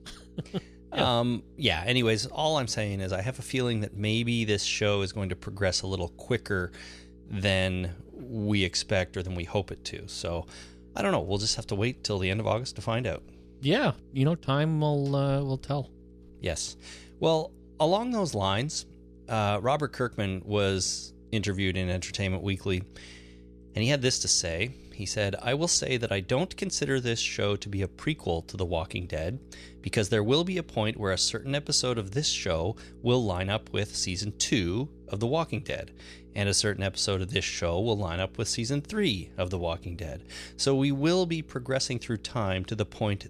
yeah. Um, yeah. Anyways, all I'm saying is I have a feeling that maybe this show is going to progress a little quicker than we expect or than we hope it to. So I don't know. We'll just have to wait till the end of August to find out. Yeah. You know, time will uh, will tell. Yes. Well, along those lines, uh, Robert Kirkman was interviewed in Entertainment Weekly, and he had this to say. He said, I will say that I don't consider this show to be a prequel to The Walking Dead because there will be a point where a certain episode of this show will line up with season two of The Walking Dead, and a certain episode of this show will line up with season three of The Walking Dead. So we will be progressing through time to the point